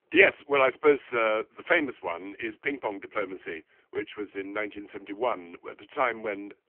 Yes, well, I suppose uh, the famous one is ping pong diplomacy, which was in 1971, at a time when